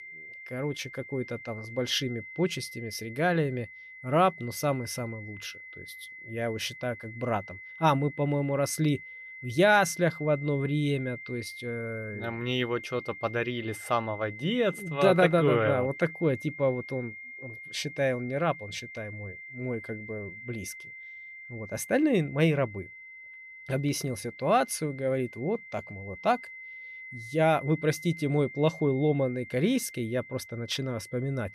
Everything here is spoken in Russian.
короче, какой-то там с большими почестями, с регалиями. Раб, но самый-самый лучший. То есть, я его считаю как братом. А, мы, по-моему, росли в Яслях в одно время. То есть… Э... Да, мне его что-то подарили с самого детства. Да-да-да, а да, вот такое. Типа, вот он, он считает он не раб, он, считай, мой, мой как бы, близкий. Вот. Остальные мои рабы. Объяснил ситуацию, говорит, вот так, мол, вот так. Я, вы простите, мой плохой ломанный корейский, я просто начинаю